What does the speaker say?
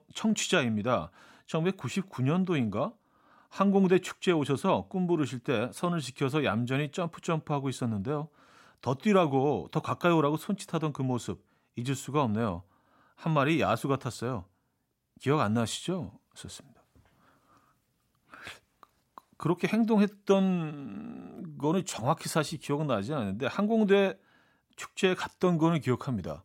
청취자입니다. 1999년도인가? 항공대 축제에 오셔서 꿈 부르실 때 선을 지켜서 얌전히 점프 점프 하고 있었는데요. 더 뛰라고 더 가까이 오라고 손짓하던 그 모습 잊을 수가 없네요. 한 마리 야수 같았어요. 기억 안 나시죠? 그렇습니다 그렇게 행동했던 거는 정확히 사실 기억은 나지 않는데 항공대 축제에 갔던 거는 기억합니다.